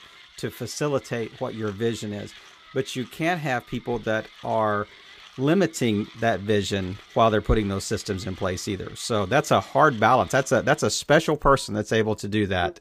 to facilitate what your vision is but you can't have people that are limiting that vision while they're putting those systems in place either so that's a hard balance that's a that's a special person that's able to do that